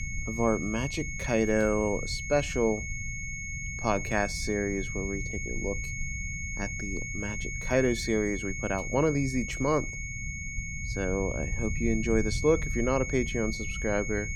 of our Magic Kaido special podcast series where we take a look at the Magic Kaito series. We put out one of these each month. So I hope you enjoy this look. If you're not a Patreon subscriber,